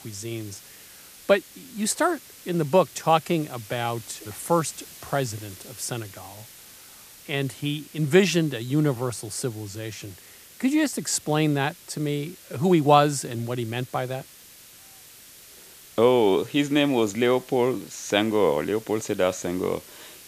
But you start in the book talking about the first president of Senegal, and he envisioned a universal civilization. Could you just explain that to me, who he was and what he meant by that? Oh, his name was Leopold Senghor, or Leopold Sedar Senghor.